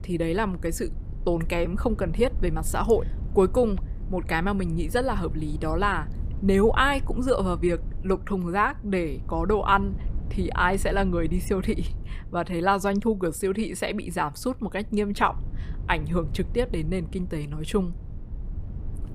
thì đấy là một cái sự tốn kém không cần thiết về mặt xã hội cuối cùng một cái mà mình nghĩ rất là hợp lý đó là nếu ai cũng dựa vào việc lục thùng rác để có đồ ăn thì ai sẽ là người đi siêu thị và thế là doanh thu của siêu thị sẽ bị giảm sút một cách nghiêm trọng ảnh hưởng trực tiếp đến nền kinh tế nói chung